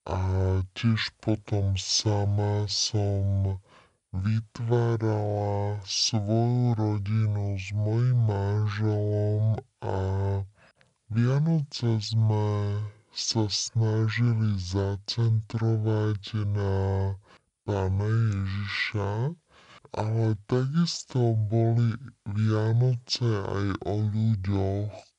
a tiež potom sama som vytvárala svoju rodinu s mojím manželom a Vianoce sme sa snažili zacentrovať na Pána Ježiša, ale takisto boli Vianoce aj o ľuďoch,